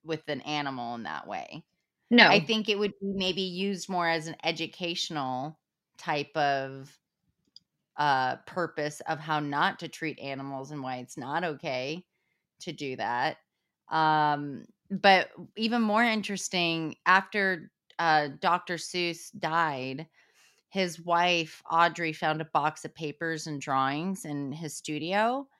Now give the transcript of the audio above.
with an animal in that way no i think it would be maybe used more as an educational type of uh, purpose of how not to treat animals and why it's not okay to do that um, but even more interesting after uh, dr seuss died his wife audrey found a box of papers and drawings in his studio